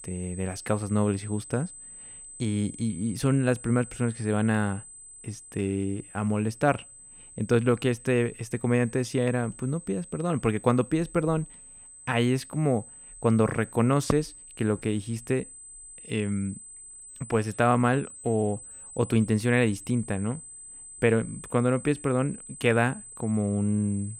de las causas nobles y justas, y, y, y son las primeras personas que se van a, este, a molestar. Entonces lo que este, este comediante decía era, pues no pidas perdón, porque cuando pides perdón, ahí es como... Cuando reconoces que lo que dijiste eh, pues estaba mal o, o tu intención era distinta, ¿no? Pero cuando no pides perdón queda como un,